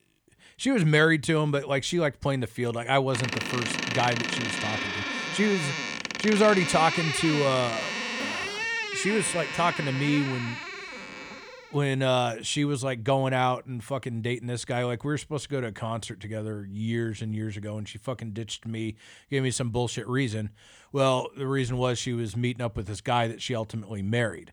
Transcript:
she was married to him, but like she liked playing the field. Like, I wasn't the first guy that she was talking to. She was, she was already talking to, uh, uh she was like talking to me when. When uh, she was like going out and fucking dating this guy, like we were supposed to go to a concert together years and years ago, and she fucking ditched me, gave me some bullshit reason. Well, the reason was she was meeting up with this guy that she ultimately married.